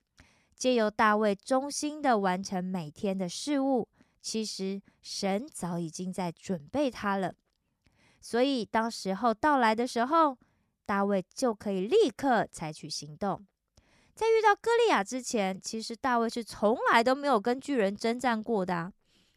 。借由大卫忠心的完成每天的事物，其实神早已经在准备他了。所以当时候到来的时候，大卫就可以立刻采取行动。在遇到歌利亚之前，其实大卫是从来都没有跟巨人征战过的、啊